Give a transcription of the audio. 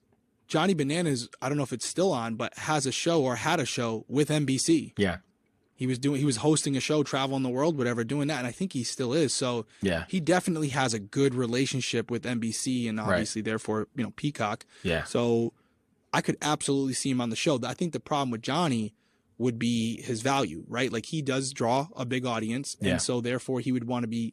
Johnny Bananas. I don't know if it's still on, but has a show or had a show with NBC. Yeah. He was doing he was hosting a show, traveling the world, whatever, doing that. And I think he still is. So he definitely has a good relationship with NBC and obviously, therefore, you know, Peacock. Yeah. So I could absolutely see him on the show. I think the problem with Johnny would be his value, right? Like he does draw a big audience. And so therefore he would want to be